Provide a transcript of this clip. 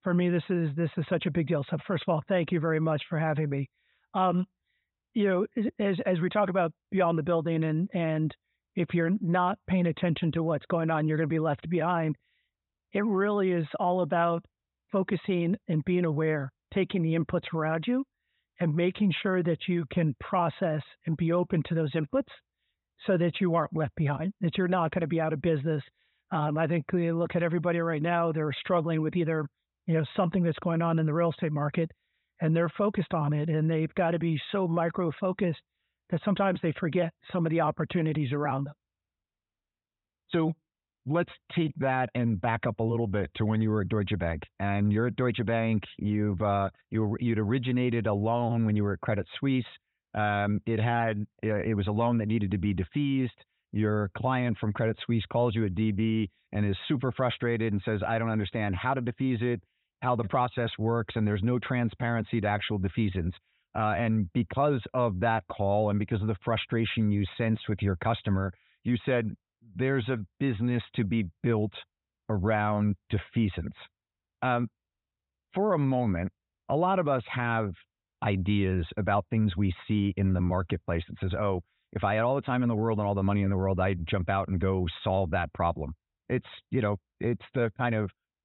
for me, this is this is such a big deal. So first of all, thank you very much for having me. Um, you know, as as we talk about beyond the building, and and if you're not paying attention to what's going on, you're going to be left behind. It really is all about focusing and being aware, taking the inputs around you and making sure that you can process and be open to those inputs so that you aren't left behind that you're not going to be out of business um, i think they look at everybody right now they're struggling with either you know something that's going on in the real estate market and they're focused on it and they've got to be so micro focused that sometimes they forget some of the opportunities around them so Let's take that and back up a little bit to when you were at Deutsche Bank. And you're at Deutsche Bank. You've uh, you, you'd originated a loan when you were at Credit Suisse. Um, it had it was a loan that needed to be defeased. Your client from Credit Suisse calls you at DB and is super frustrated and says, "I don't understand how to defease it. How the process works, and there's no transparency to actual defeasance." Uh, and because of that call and because of the frustration you sense with your customer, you said. There's a business to be built around defeasance. Um, for a moment, a lot of us have ideas about things we see in the marketplace that says, oh, if I had all the time in the world and all the money in the world, I'd jump out and go solve that problem. It's, you know, it's the kind of